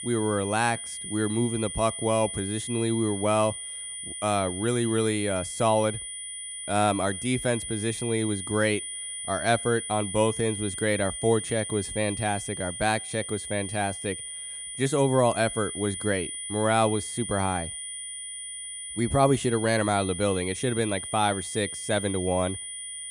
We were relaxed. We were moving the puck well. Positionally, we were well. Uh, really, really uh, solid. Um, our defense positionally was great. Our effort on both ends was great. Our forecheck was fantastic. Our backcheck was fantastic. Just overall effort was great. Morale was super high. We probably should have ran them out of the building. It should have been like 5 or 6, 7 to 1.